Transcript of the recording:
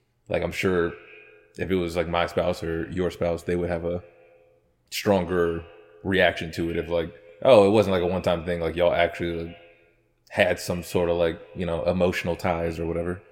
like i'm sure if it was like my spouse or your spouse they would have a stronger reaction to it if like oh it wasn't like a one-time thing like y'all actually like had some sort of like, you know, emotional ties or whatever.